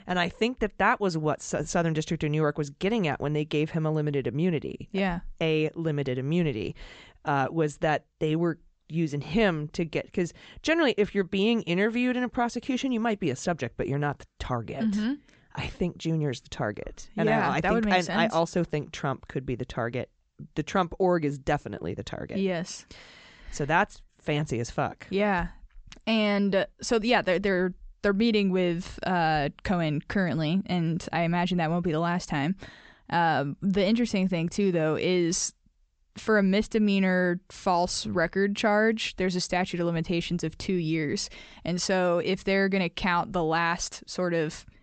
And I think that that was what S- Southern District of New York was getting at when they gave him a limited immunity. Yeah. A limited immunity uh, was that they were using him to get, because generally, if you're being interviewed in a prosecution, you might be a subject, but you're not the target. Mm-hmm. I think Junior's the target. And yeah, I, I, that think, would make I, sense. I also think Trump could be the target. The Trump org is definitely the target. Yes. So that's fancy as fuck. Yeah. And so, yeah, they're they're they're meeting with uh, Cohen currently, and I imagine that won't be the last time. Uh, the interesting thing, too, though, is for a misdemeanor false record charge, there is a statute of limitations of two years. And so, if they're going to count the last sort of,